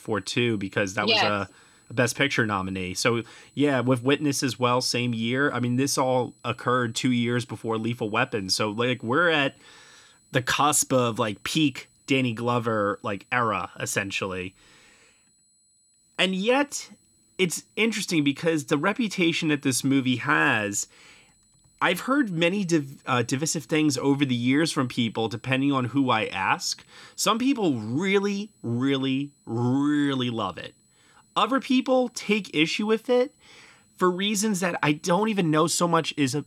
too, because that yes. was a Best Picture nominee. So, yeah, with Witness as well, same year. I mean, this all occurred two years before Lethal Weapons. So, like, we're at the cusp of like peak Danny Glover, like, era, essentially. And yet, it's interesting because the reputation that this movie has, I've heard many div- uh, divisive things over the years from people, depending on who I ask. Some people really, really, really love it. Other people take issue with it for reasons that I don't even know. So much is